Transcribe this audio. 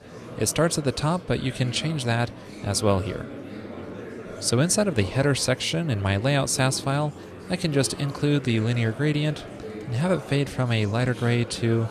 It starts at the top, but you can change that as well here. So, inside of the header section in my layout SAS file, I can just include the linear gradient and have it fade from a lighter gray to